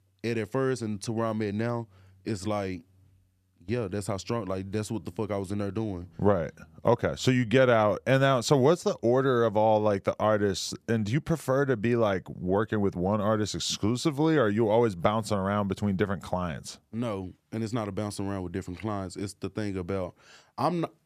at at first, and to where I'm at now. It's like, yeah, that's how strong. Like that's what the fuck I was in there doing. Right. Okay. So you get out, and now. So what's the order of all like the artists? And do you prefer to be like working with one artist exclusively, or are you always bouncing around between different clients? No, and it's not a bouncing around with different clients. It's the thing about, I'm